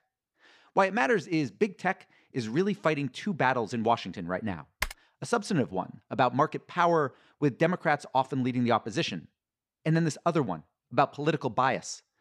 Why it matters is big tech is really fighting two battles in Washington right now. A substantive one about market power with Democrats often leading the opposition. And then this other one about political bias,